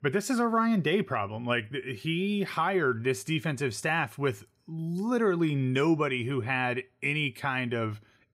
but this is a Ryan Day problem. Like th- he hired this defensive staff with literally nobody who had any kind of